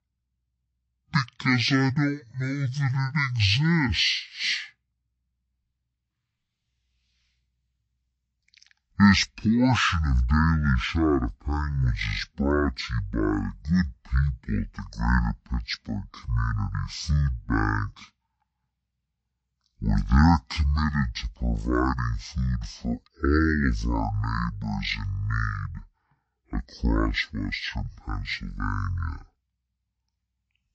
because I don't know that it exists. This portion of Daily Shot of Penguins is brought to you by the good people at the Greater Pittsburgh Community Food Bank, where they're committed to providing food for all of our neighbors in need across Western Pennsylvania.